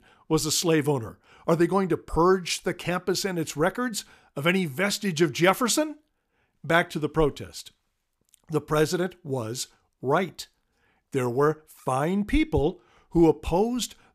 was a slave owner. Are they going to purge the campus and its records of any vestige of Jefferson? Back to the protest. The president was right. There were fine people who opposed